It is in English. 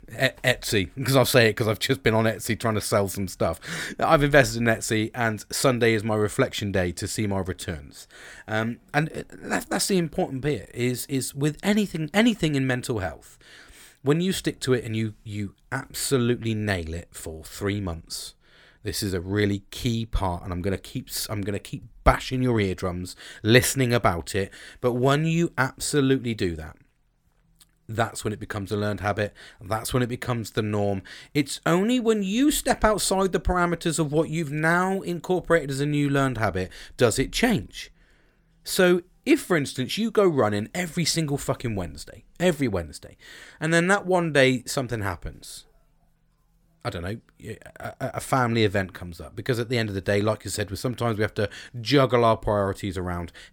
Etsy because I'll say it because I've just been on Etsy trying to sell some stuff I've invested in Etsy and Sunday is my reflection day to see my returns um, and that's, that's the important bit is is with anything anything in mental health when you stick to it and you you absolutely nail it for three months this is a really key part and I'm going to keep I'm going to keep bashing your eardrums listening about it but when you absolutely do that that's when it becomes a learned habit. That's when it becomes the norm. It's only when you step outside the parameters of what you've now incorporated as a new learned habit does it change. So, if for instance you go running every single fucking Wednesday, every Wednesday, and then that one day something happens. I don't know a family event comes up because at the end of the day like you said we sometimes we have to juggle our priorities around